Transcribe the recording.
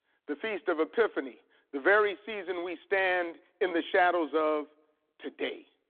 The Feast of Epiphany, the very season we stand in the shadows of today,